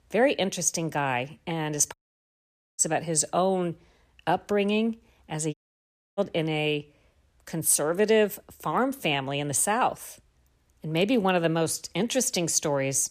Very interesting guy. And as part talks about his own upbringing. As a child in a conservative farm family in the South. And maybe one of the most interesting stories